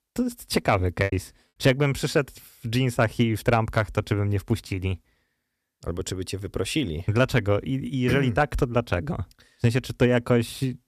to jest ciekawy case. Czy jakbym przyszedł w jeansach i w trampkach, to czy by mnie wpuścili. Albo czy by cię wyprosili. Dlaczego? I, i jeżeli mm. tak, to dlaczego? W sensie, czy to jakoś